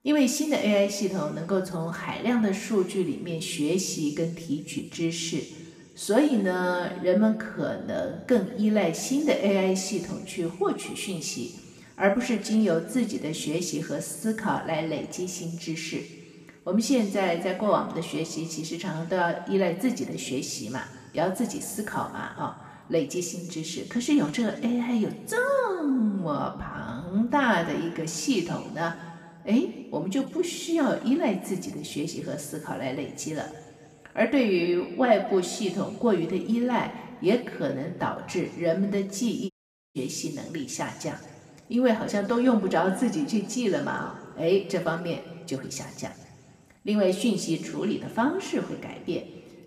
因为新的 AI 系统能够从海量的数据里面学习跟提取知识。所以呢，人们可能更依赖新的 AI 系统去获取讯息，而不是经由自己的学习和思考来累积新知识。我们现在在过往我们的学习，其实常常都要依赖自己的学习嘛，也要自己思考嘛，啊、哦，累积新知识。可是有这个 AI，有这么庞大的一个系统呢，哎，我们就不需要依赖自己的学习和思考来累积了。而对于外部系统过于的依赖，也可能导致人们的记忆学习能力下降，因为好像都用不着自己去记了嘛，啊，诶，这方面就会下降。另外，讯息处理的方式会改变